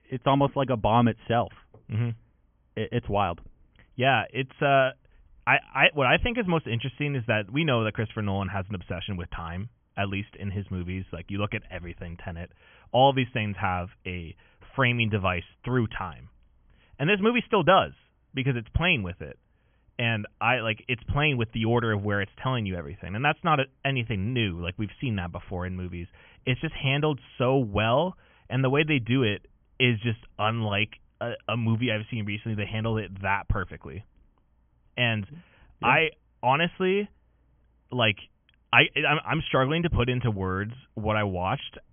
it's almost like a bomb itself mm-hmm. it, It's wild yeah it's uh I, I what I think is most interesting is that we know that Christopher Nolan has an obsession with time at least in his movies like you look at everything tenet all these things have a framing device through time and this movie still does because it's playing with it and i like it's playing with the order of where it's telling you everything and that's not anything new like we've seen that before in movies it's just handled so well and the way they do it is just unlike a, a movie i've seen recently they handled it that perfectly and yeah. i honestly like I, I'm struggling to put into words what I watched